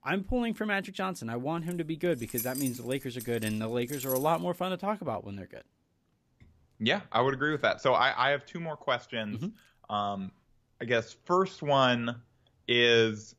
I'm pulling for Magic Johnson. I want him to be good because that means the Lakers are good and the Lakers are a lot more fun to talk about when they're good. Yeah, I would agree with that. So I I have two more questions. Mm-hmm. um I guess first one is